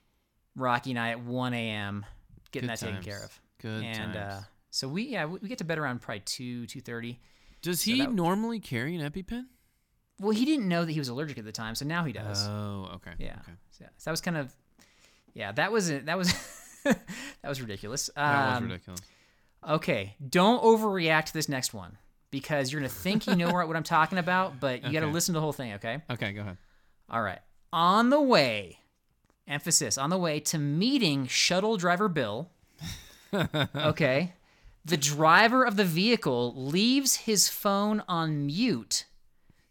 Rocky night, one a.m., getting Good that times. taken care of. Good And And uh, so we yeah we, we get to bed around probably two two thirty. Does so he that, normally that, carry an EpiPen? Well, he didn't know that he was allergic at the time, so now he does. Oh, okay. Yeah. Okay. So, yeah. So that was kind of. Yeah, that was that was that was ridiculous. That was um, ridiculous. Okay, don't overreact to this next one because you're gonna think you know what I'm talking about, but you okay. gotta listen to the whole thing. Okay. Okay, go ahead. All right, on the way, emphasis on the way to meeting shuttle driver Bill. okay, the driver of the vehicle leaves his phone on mute